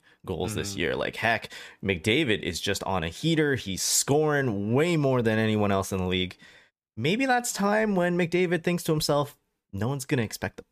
goals mm. this year like heck mcdavid is just on a heater he's scoring way more than anyone else in the league Maybe that's time when McDavid thinks to himself, no one's gonna expect the